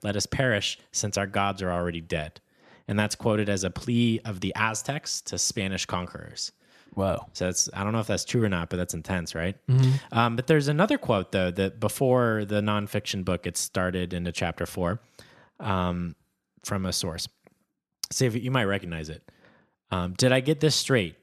Let us perish, since our gods are already dead. And that's quoted as a plea of the Aztecs to Spanish conquerors. Whoa. So that's I don't know if that's true or not, but that's intense, right? Mm-hmm. Um, but there's another quote though that before the nonfiction book it started into chapter four, um, from a source. See so if you might recognize it. Um, did I get this straight?